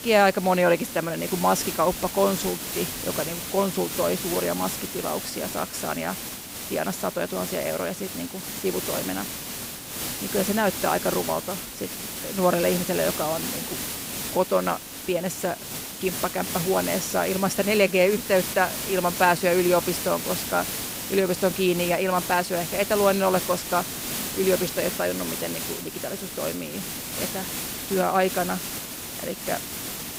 aika moni olikin tämmöinen niin kuin maskikauppakonsultti, joka niin kuin konsultoi suuria maskitilauksia Saksaan ja tienasi satoja tuhansia euroja siitä niin sivutoimena. Niin kyllä se näyttää aika rumalta Sit nuorelle ihmiselle, joka on niinku kotona pienessä kimppakämppähuoneessa ilman sitä 4G-yhteyttä, ilman pääsyä yliopistoon, koska yliopisto on kiinni ja ilman pääsyä ehkä etäluennolle, koska yliopisto ei ole tajunnut, miten niinku digitaalisuus toimii etätyöaikana. Eli